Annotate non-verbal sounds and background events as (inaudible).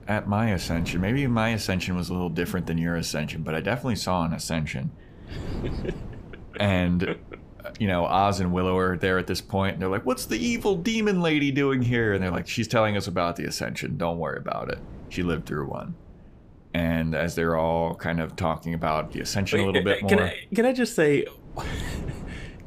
at my ascension. Maybe my ascension was a little different than your ascension, but I definitely saw an ascension. (laughs) and you know, Oz and Willow are there at this point, and they're like, "What's the evil demon lady doing here?" And they're like, "She's telling us about the ascension. Don't worry about it. She lived through one." And as they're all kind of talking about the ascension Wait, a little bit more, can I, can I just say,